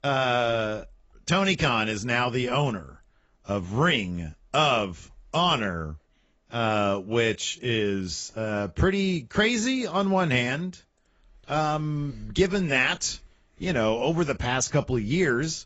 tony khan is now the owner of ring of honor uh which is uh pretty crazy on one hand um given that you know over the past couple of years